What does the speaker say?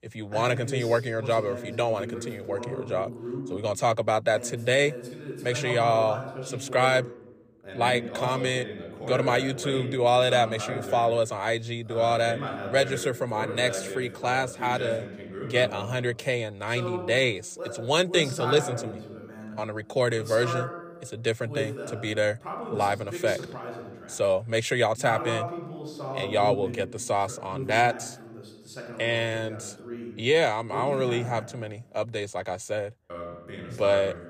if you want to continue working your job or if you don't want to continue working your job so we're gonna talk about that today make sure y'all subscribe like comment go to my youtube do all of that make sure you follow us on ig do all that register for my next free class how to get 100k in 90 days it's one thing to listen to me on a recorded version it's a different thing to be there live in effect so make sure y'all tap in and y'all will get the sauce on that and yeah I'm, i don't really have too many updates like i said but